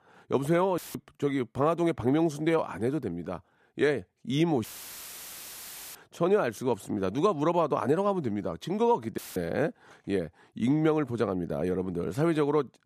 여보세요, 저기 저기 방화동에 박명순 데요안 해도 됩니다. 예이모십니다 전혀 알 수가 없습니다 누가 물어봐도 안 해라고 하면 됩니다 증거가 없기 때문에 예 익명을 보장합니다 여러분들 사회적으로